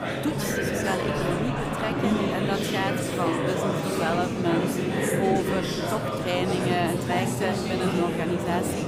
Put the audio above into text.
toets, sociale economie betrekken. En dat gaat van business development over toch trainingen, trajecten binnen een organisatie